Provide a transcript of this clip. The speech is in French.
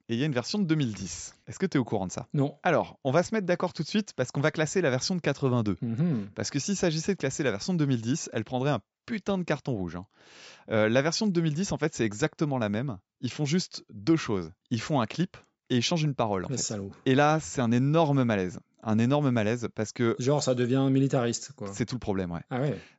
et il y a une version de 2010. Est-ce que tu es au courant de ça Non. Alors, on va se mettre d'accord tout de suite parce qu'on va classer la version de 82. Mmh. Parce que s'il s'agissait de classer la version de 2010, elle prendrait un putain de carton rouge. Hein. Euh, la version de 2010, en fait, c'est exactement la même. Ils font juste deux choses. Ils font un clip et ils changent une parole. En fait. Et là, c'est un énorme malaise. Un énorme malaise parce que. Genre, ça devient militariste. quoi. C'est tout le problème, ouais. Ah ouais.